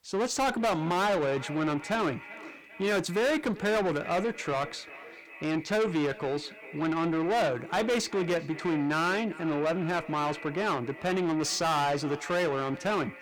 So, let's talk about mileage when I'm towing. You know, it's very comparable to other trucks. And tow vehicles when under load, I basically get between nine and eleven miles per gallon, depending on the size of the trailer I'm towing.